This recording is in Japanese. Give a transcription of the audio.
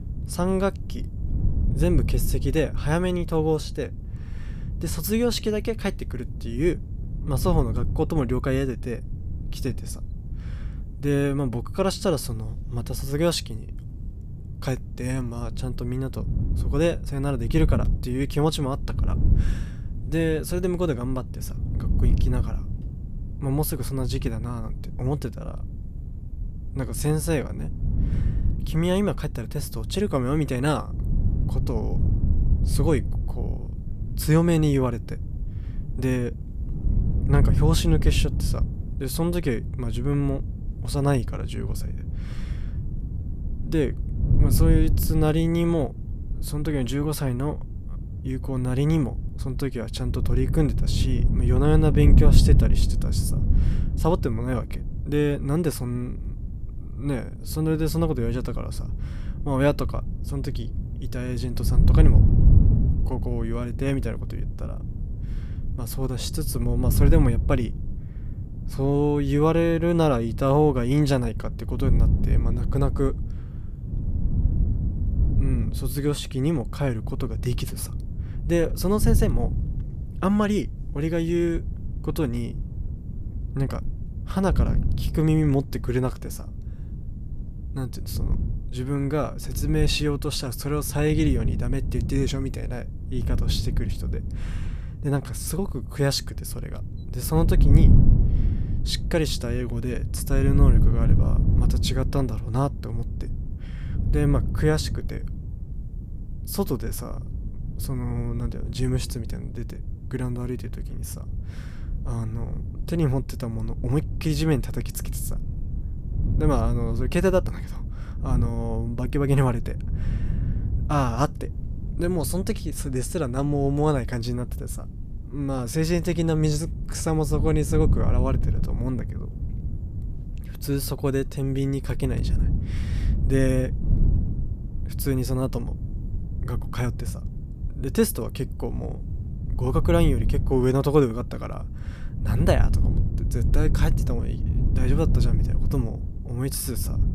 3学期全部欠席で早めに統合してで卒業式だけ帰ってくるっていう。まあ、双方の学校とも了解やでて来ててさでまあ、僕からしたらそのまた卒業式に帰ってまあちゃんとみんなとそこでさよならできるからっていう気持ちもあったからでそれで向こうで頑張ってさ学校行きながら、まあ、もうすぐそんな時期だなーなんて思ってたらなんか先生がね「君は今帰ったらテスト落ちるかもよ」みたいなことをすごいこう強めに言われてでなんか表紙の結晶ってさでその時は、まあ、自分も幼いから15歳でで、まあ、そいつなりにもその時の15歳の有効なりにもその時はちゃんと取り組んでたし、まあ、夜な夜な勉強はしてたりしてたしさサボってもないわけでなんでそんねそれでそんなこと言われちゃったからさ、まあ、親とかその時いたエージェントさんとかにもこうこを言われてみたいなこと言ったら。まあ、そうだしつつも、まあ、それでもやっぱりそう言われるならいた方がいいんじゃないかってことになって泣、まあ、く泣くうん卒業式にも帰ることができずさでその先生もあんまり俺が言うことになんか鼻から聞く耳持ってくれなくてさなんていうんです自分が説明しようとしたらそれを遮るようにダメって言ってるでしょみたいな言い方をしてくる人で。でなんかすごく悔しくてそれがでその時にしっかりした英語で伝える能力があればまた違ったんだろうなって思ってでまあ悔しくて外でさその何て言うの事務室みたいに出てグラウンド歩いてる時にさあの手に持ってたもの思いっきり地面に叩きつけてさでまあ,あのそれ携帯だったんだけどあのバキバキに割れてあああって。でもその時ですら何も思わない感じになっててさまあ精神的な水草もそこにすごく現れてると思うんだけど普通そこで天秤にかけないじゃないで普通にその後も学校通ってさでテストは結構もう合格ラインより結構上のところで受かったからなんだやとか思って絶対帰ってた方がいい大丈夫だったじゃんみたいなことも思いつつさ